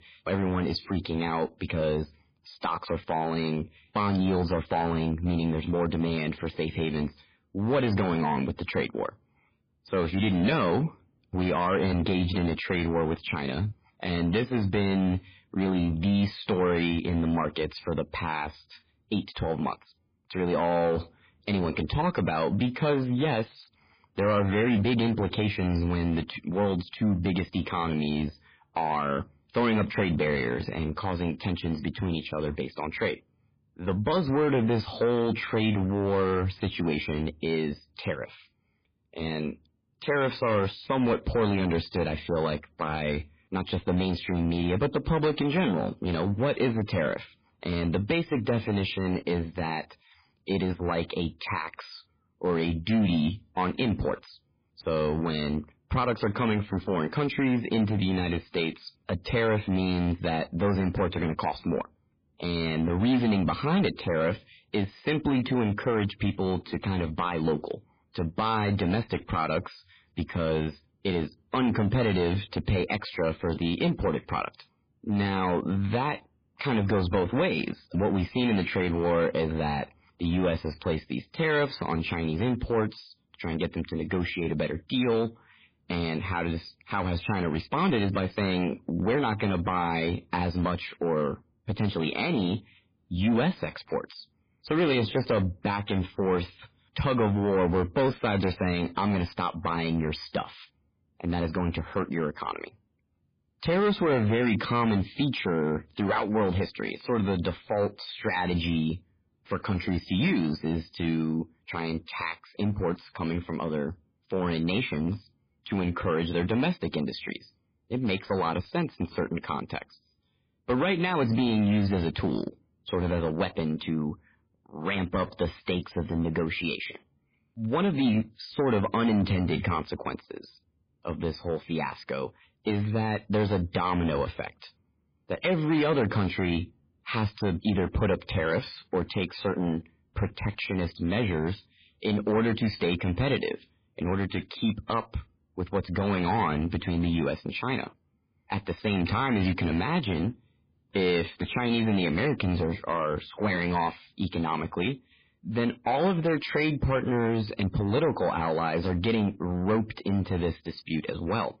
everyone is freaking out because stocks are falling, bond yields are falling, meaning there's more demand for safe havens. What is going on with the trade war? So, if you didn't know, we are engaged in a trade war with china and this has been really the story in the markets for the past 8 to 12 months it's really all anyone can talk about because yes there are very big implications when the t- world's two biggest economies are throwing up trade barriers and causing tensions between each other based on trade the buzzword of this whole trade war situation is tariff and Tariffs are somewhat poorly understood, I feel like, by not just the mainstream media, but the public in general. You know, what is a tariff? And the basic definition is that it is like a tax or a duty on imports. So when products are coming from foreign countries into the United States, a tariff means that those imports are going to cost more. And the reasoning behind a tariff is simply to encourage people to kind of buy local. To buy domestic products because it is uncompetitive to pay extra for the imported product. Now, that kind of goes both ways. What we've seen in the trade war is that the US has placed these tariffs on Chinese imports to try and get them to negotiate a better deal. And how, does, how has China responded is by saying, we're not going to buy as much or potentially any US exports. So, really, it's just a back and forth tug of war where both sides are saying, I'm gonna stop buying your stuff, and that is going to hurt your economy. Terrorists were a very common feature throughout world history. It's sort of the default strategy for countries to use is to try and tax imports coming from other foreign nations to encourage their domestic industries. It makes a lot of sense in certain contexts. But right now it's being used as a tool, sort of as a weapon to Ramp up the stakes of the negotiation. One of the sort of unintended consequences of this whole fiasco is that there's a domino effect. That every other country has to either put up tariffs or take certain protectionist measures in order to stay competitive, in order to keep up with what's going on between the US and China. At the same time, as you can imagine, if the chinese and the americans are, are squaring off economically then all of their trade partners and political allies are getting roped into this dispute as well